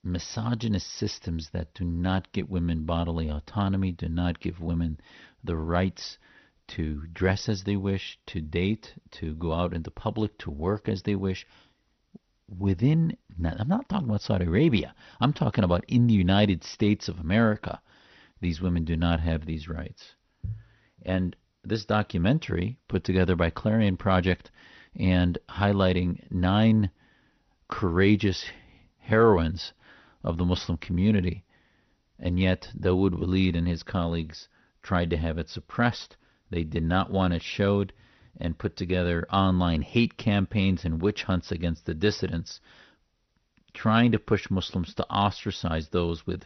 misogynist systems that do not get women bodily autonomy, do not give women the rights to dress as they wish, to date, to go out into public, to work as they wish. Within I'm not talking about Saudi Arabia. I'm talking about in the United States of America, these women do not have these rights. And this documentary, put together by Clarion Project, and highlighting nine courageous heroines of the Muslim community, and yet Dawood Waleed and his colleagues tried to have it suppressed. They did not want it showed, and put together online hate campaigns and witch hunts against the dissidents, trying to push Muslims to ostracize those with